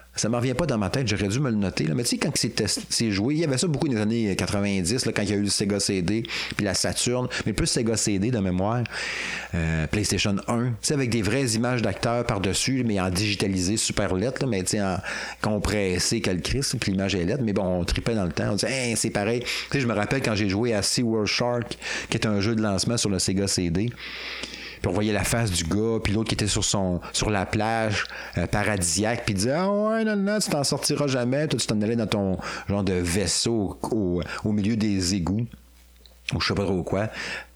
ça ne me revient pas dans ma tête, j'aurais dû me le noter. Là. Mais tu sais, quand c'est s'est joué, il y avait ça beaucoup dans les années 90, là, quand il y a eu le Sega CD, puis la Saturne, mais plus Sega CD de mémoire, euh, PlayStation 1, tu sais, avec des vraies images d'acteurs par-dessus, mais en digitalisé super lettres, mais tu sais, en compressé Christ puis l'image est lettre, Mais bon, on tripait dans le temps, on disait hey, c'est pareil tu sais, Je me rappelle quand j'ai joué à SeaWorld Shark, qui est un jeu de lancement sur le Sega CD. Puis on voyait la face du gars, puis l'autre qui était sur, son, sur la plage paradisiaque, pis disait « Ah ouais, non, non, tu t'en sortiras jamais, toi tu t'en allais dans ton genre de vaisseau au, au milieu des égouts, ou je sais pas trop quoi, euh,